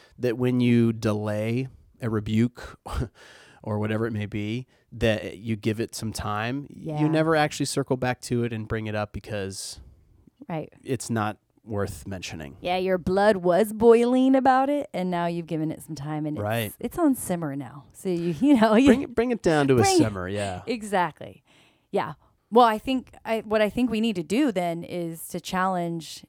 that when you delay a rebuke or whatever it may be that you give it some time yeah. you never actually circle back to it and bring it up because right it's not Worth mentioning. Yeah, your blood was boiling about it, and now you've given it some time, and right, it's, it's on simmer now. So you, you know, you bring it bring it down to a simmer. It. Yeah, exactly. Yeah. Well, I think I what I think we need to do then is to challenge